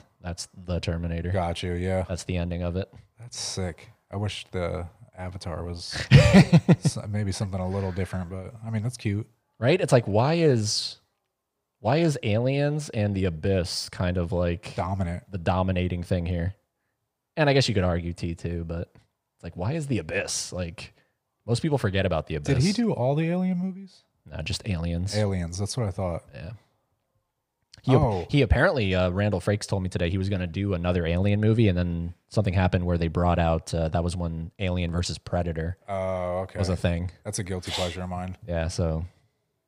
that's the Terminator. Got you, yeah. That's the ending of it. That's sick. I wish the Avatar was uh, maybe something a little different, but I mean, that's cute, right? It's like, why is why is Aliens and the Abyss kind of like dominant? The dominating thing here, and I guess you could argue T two, but it's like, why is the Abyss like? Most people forget about the abyss. Did he do all the Alien movies? No, just Aliens. Aliens. That's what I thought. Yeah. He oh, ap- he apparently uh, Randall Frakes told me today he was gonna do another Alien movie, and then something happened where they brought out uh, that was one Alien versus Predator. Oh, uh, okay. Was a thing. That's a guilty pleasure of mine. yeah. So